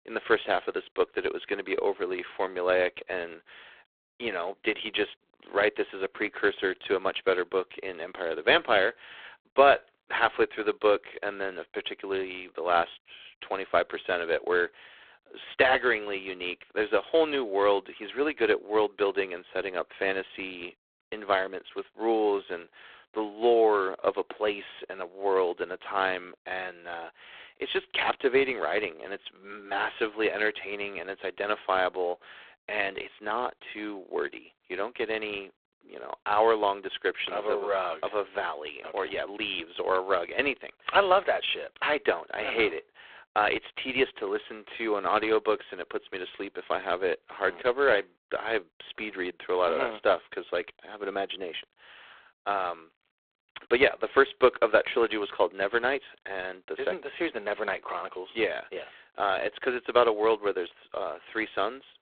in the first half of this book that it was going to be overly formulaic. And, you know, did he just write this as a precursor to a much better book in Empire of the Vampire? But halfway through the book, and then particularly the last 25% of it, were staggeringly unique. There's a whole new world. He's really good at world building and setting up fantasy environments with rules and. The lore of a place and a world and a time, and uh, it's just captivating writing, and it's massively entertaining, and it's identifiable, and it's not too wordy. You don't get any, you know, hour long descriptions of a of, rug. of a valley, okay. or yeah, leaves or a rug, anything. I love that shit. I don't. I, I hate know. it. Uh, it's tedious to listen to on audiobooks, and it puts me to sleep if I have it hardcover. Mm. I I speed read through a lot of yeah. that stuff because like I have an imagination. Um. But yeah, the first book of that trilogy was called Nevernight. And the Isn't se- the series the Nevernight Chronicles? Yeah. Yeah. Uh, it's because it's about a world where there's uh, three suns